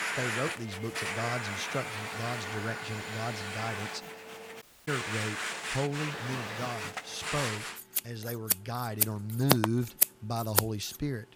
they wrote these books at God's instruction, at God's direction, at God's guidance. Peter wrote, Holy men of God spoke as they were guided or moved by the Holy Spirit.